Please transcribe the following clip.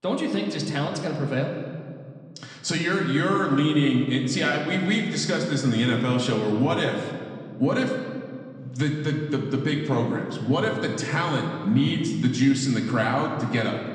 Don't you think just talent's going to prevail? So you're you're leaning. In, see, I we've we've discussed this on the NFL show. Or what if, what if the the the the big programs? What if the talent needs the juice in the crowd to get up,